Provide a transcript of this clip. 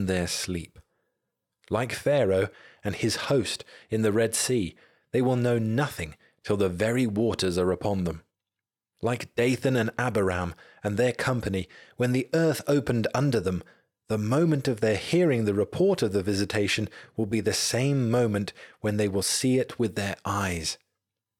their sleep. Like Pharaoh and his host in the Red Sea, they will know nothing till the very waters are upon them like Dathan and Abiram and their company when the earth opened under them the moment of their hearing the report of the visitation will be the same moment when they will see it with their eyes